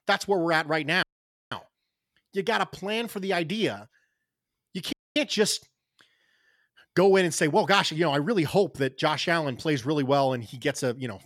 that's where we're at right now you got to plan for the idea you can't just go in and say well gosh you know i really hope that josh allen plays really well and he gets a you know